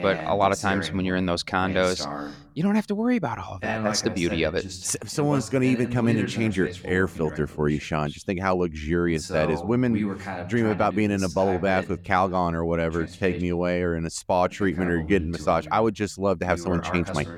But a lot of times when you're in those condos you don't have to worry about all of that. that's the beauty of it. If someone's going to even come in and change your air filter for you, sean. just think how luxurious that is. women dream about being in a bubble bath with calgon or whatever, take me away or in a spa treatment or getting massage. i would just love to have someone change my